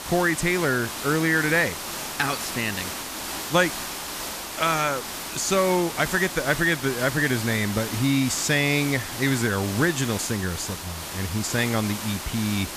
Corey Taylor earlier today. Outstanding. Like. Uh, so I forget that I forget the I forget his name, but he sang. He was the original singer of Slipknot, and he sang on the EP,